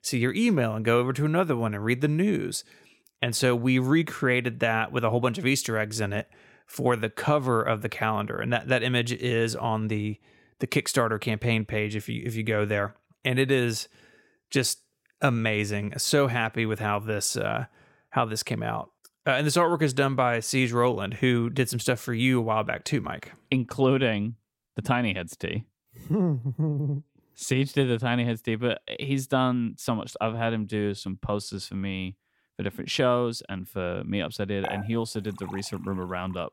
see your email and go over to another one and read the news. And so we recreated that with a whole bunch of Easter eggs in it for the cover of the calendar and that that image is on the the kickstarter campaign page if you if you go there and it is just amazing so happy with how this uh how this came out uh, and this artwork is done by siege roland who did some stuff for you a while back too mike including the tiny heads t siege did the tiny heads tee, but he's done so much i've had him do some posters for me for different shows, and for me, it and he also did the recent rumor